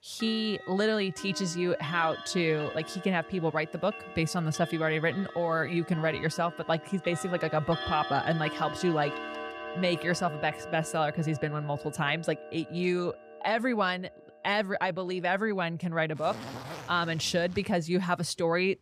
He literally teaches you how to like. He can have people write the book based on the stuff you've already written, or you can write it yourself. But like, he's basically like, like a book papa, and like helps you like. Make yourself a best bestseller because he's been one multiple times. Like it, you, everyone, every I believe everyone can write a book, um, and should because you have a story